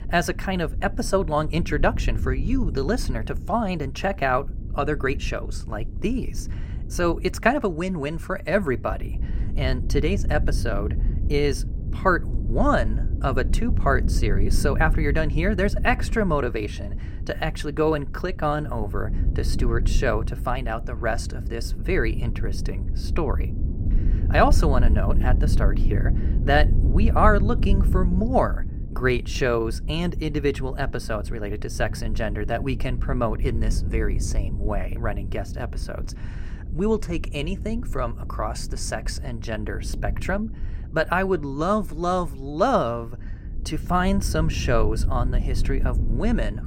as a kind of episode-long introduction for you the listener to find and check out other great shows like these. So it's kind of a win win for everybody. And today's episode is part one of a two part series. So after you're done here, there's extra motivation to actually go and click on over to Stuart's show to find out the rest of this very interesting story. I also want to note at the start here that we are looking for more. Great shows and individual episodes related to sex and gender that we can promote in this very same way, running guest episodes. We will take anything from across the sex and gender spectrum, but I would love, love, love. To find some shows on the history of women